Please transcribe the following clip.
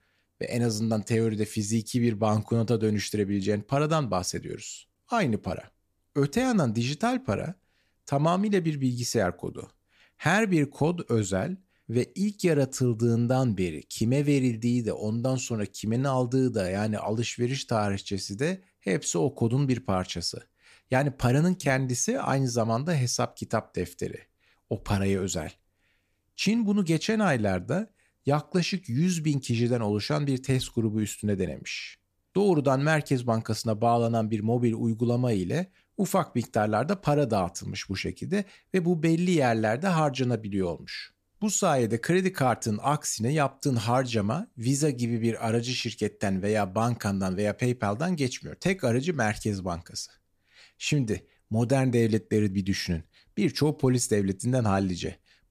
ve en azından teoride fiziki bir banknota dönüştürebileceğin paradan bahsediyoruz. Aynı para. Öte yandan dijital para tamamıyla bir bilgisayar kodu. Her bir kod özel ve ilk yaratıldığından beri kime verildiği de ondan sonra kimin aldığı da yani alışveriş tarihçesi de hepsi o kodun bir parçası. Yani paranın kendisi aynı zamanda hesap kitap defteri. O paraya özel. Çin bunu geçen aylarda yaklaşık 100 bin kişiden oluşan bir test grubu üstüne denemiş. Doğrudan Merkez Bankası'na bağlanan bir mobil uygulama ile ufak miktarlarda para dağıtılmış bu şekilde ve bu belli yerlerde harcanabiliyor olmuş. Bu sayede kredi kartının aksine yaptığın harcama Visa gibi bir aracı şirketten veya bankandan veya PayPal'dan geçmiyor. Tek aracı Merkez Bankası. Şimdi modern devletleri bir düşünün. Birçoğu polis devletinden hallice.